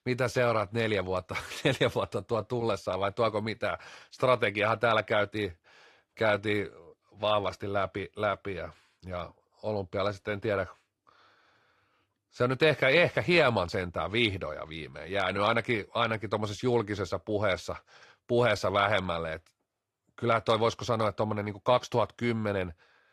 mitä seuraat neljä vuotta, neljä vuotta tuo tullessaan vai tuoko mitä Strategiahan täällä käytiin, käyti vahvasti läpi, läpi, ja, ja olympialaiset en tiedä, se on nyt ehkä, ehkä hieman sentään vihdoin ja viimein jäänyt ainakin, ainakin julkisessa puheessa, puheessa vähemmälle. kyllä toi voisko sanoa, että tuommoinen niinku 2010,